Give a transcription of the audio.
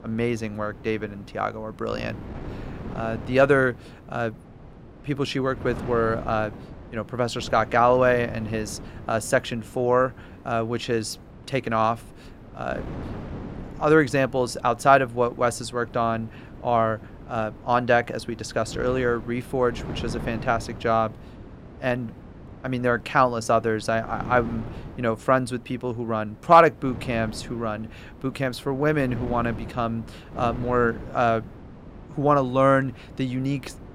amazing work. David and Tiago are brilliant. Uh, the other uh, people she worked with were, uh, you know, Professor Scott Galloway and his uh, Section Four, uh, which has taken off. Uh other examples outside of what Wes has worked on are uh On deck, as we discussed earlier, Reforge, which does a fantastic job. Mm-hmm. And I mean there are countless others. I, I I'm you know friends with people who run product boot camps, who run boot camps for women who wanna become uh, more uh who wanna learn the unique